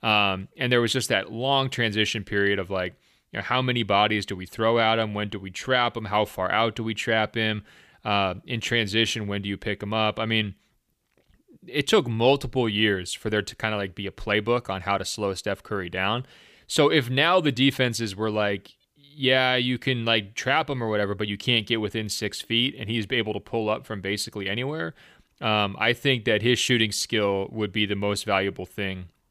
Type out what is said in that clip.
um and there was just that long transition period of like you know, how many bodies do we throw at him when do we trap him how far out do we trap him uh in transition when do you pick him up i mean it took multiple years for there to kind of like be a playbook on how to slow Steph Curry down. So, if now the defenses were like, yeah, you can like trap him or whatever, but you can't get within six feet and he's able to pull up from basically anywhere, um, I think that his shooting skill would be the most valuable thing,